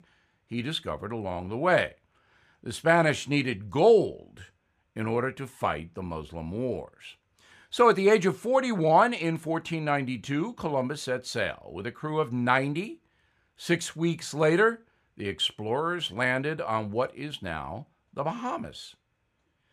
he discovered along the way. The Spanish needed gold in order to fight the Muslim wars. So at the age of 41 in 1492, Columbus set sail with a crew of 90. 6 weeks later, the explorers landed on what is now the Bahamas